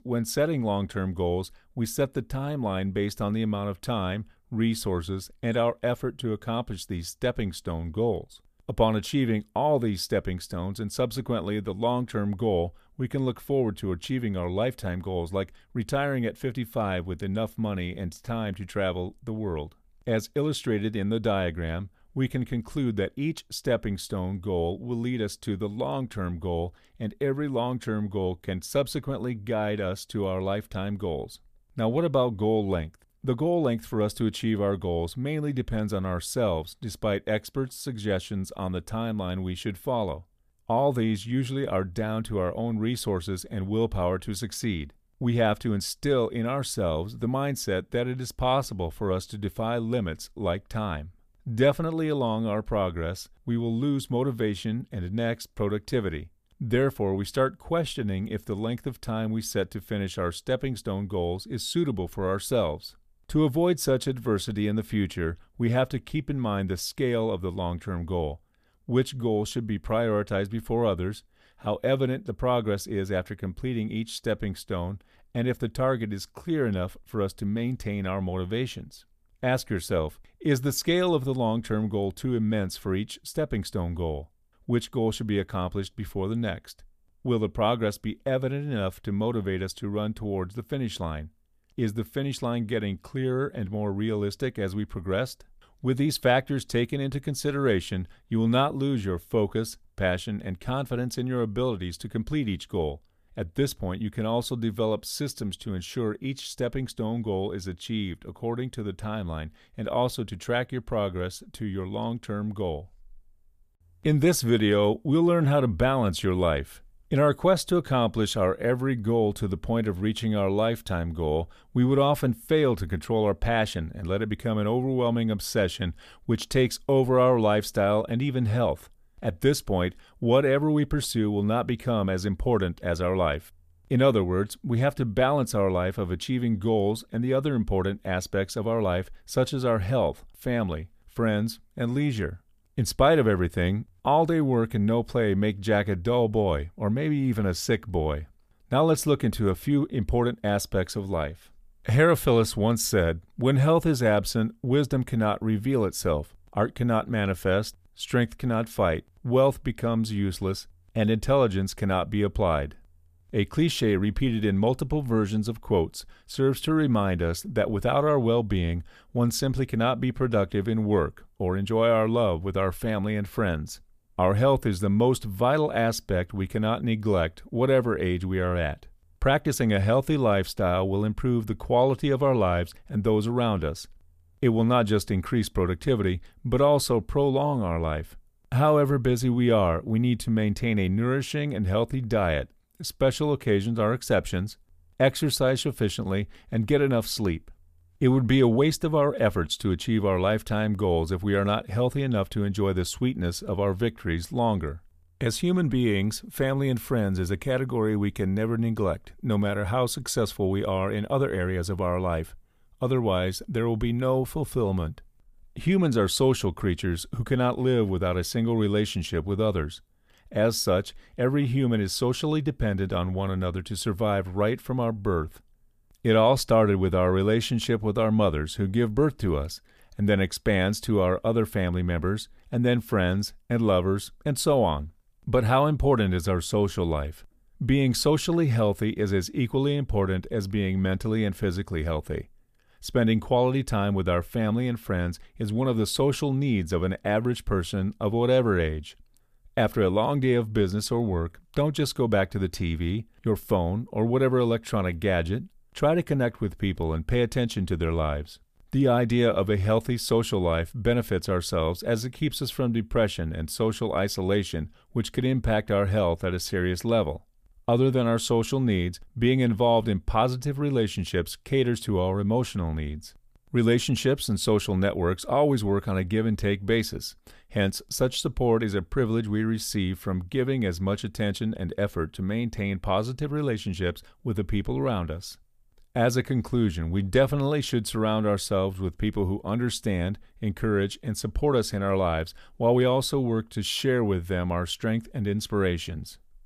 when setting long term goals, we set the timeline based on the amount of time, resources, and our effort to accomplish these stepping stone goals. Upon achieving all these stepping stones and subsequently the long term goal, we can look forward to achieving our lifetime goals, like retiring at 55 with enough money and time to travel the world. As illustrated in the diagram, we can conclude that each stepping stone goal will lead us to the long term goal, and every long term goal can subsequently guide us to our lifetime goals. Now, what about goal length? The goal length for us to achieve our goals mainly depends on ourselves, despite experts' suggestions on the timeline we should follow. All these usually are down to our own resources and willpower to succeed. We have to instill in ourselves the mindset that it is possible for us to defy limits like time. Definitely along our progress, we will lose motivation and next productivity. Therefore, we start questioning if the length of time we set to finish our stepping stone goals is suitable for ourselves. To avoid such adversity in the future, we have to keep in mind the scale of the long term goal which goal should be prioritized before others, how evident the progress is after completing each stepping stone, and if the target is clear enough for us to maintain our motivations. Ask yourself, is the scale of the long term goal too immense for each stepping stone goal? Which goal should be accomplished before the next? Will the progress be evident enough to motivate us to run towards the finish line? Is the finish line getting clearer and more realistic as we progressed? With these factors taken into consideration, you will not lose your focus, passion, and confidence in your abilities to complete each goal. At this point, you can also develop systems to ensure each stepping stone goal is achieved according to the timeline and also to track your progress to your long term goal. In this video, we'll learn how to balance your life. In our quest to accomplish our every goal to the point of reaching our lifetime goal, we would often fail to control our passion and let it become an overwhelming obsession which takes over our lifestyle and even health. At this point, whatever we pursue will not become as important as our life. In other words, we have to balance our life of achieving goals and the other important aspects of our life such as our health, family, friends and leisure. In spite of everything, all day work and no play make Jack a dull boy or maybe even a sick boy. Now let's look into a few important aspects of life. Herophilus once said, when health is absent, wisdom cannot reveal itself. Art cannot manifest Strength cannot fight, wealth becomes useless, and intelligence cannot be applied. A cliche repeated in multiple versions of quotes serves to remind us that without our well being, one simply cannot be productive in work or enjoy our love with our family and friends. Our health is the most vital aspect we cannot neglect, whatever age we are at. Practicing a healthy lifestyle will improve the quality of our lives and those around us it will not just increase productivity, but also prolong our life. However busy we are, we need to maintain a nourishing and healthy diet, special occasions are exceptions, exercise sufficiently, and get enough sleep. It would be a waste of our efforts to achieve our lifetime goals if we are not healthy enough to enjoy the sweetness of our victories longer. As human beings, family and friends is a category we can never neglect, no matter how successful we are in other areas of our life. Otherwise, there will be no fulfillment. Humans are social creatures who cannot live without a single relationship with others. As such, every human is socially dependent on one another to survive right from our birth. It all started with our relationship with our mothers, who give birth to us, and then expands to our other family members, and then friends, and lovers, and so on. But how important is our social life? Being socially healthy is as equally important as being mentally and physically healthy. Spending quality time with our family and friends is one of the social needs of an average person of whatever age. After a long day of business or work, don't just go back to the TV, your phone, or whatever electronic gadget. Try to connect with people and pay attention to their lives. The idea of a healthy social life benefits ourselves as it keeps us from depression and social isolation, which could impact our health at a serious level other than our social needs being involved in positive relationships caters to our emotional needs relationships and social networks always work on a give and take basis hence such support is a privilege we receive from giving as much attention and effort to maintain positive relationships with the people around us as a conclusion we definitely should surround ourselves with people who understand encourage and support us in our lives while we also work to share with them our strength and inspirations